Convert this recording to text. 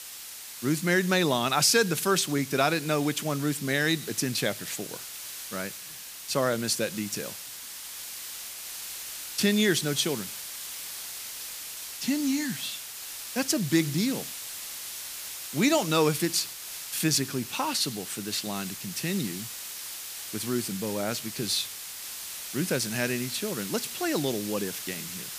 Ruth married Malon. I said the first week that I didn't know which one Ruth married, but it's in chapter 4, right? Sorry I missed that detail. 10 years, no children. 10 years. That's a big deal. We don't know if it's physically possible for this line to continue with Ruth and Boaz because Ruth hasn't had any children. Let's play a little what if game here.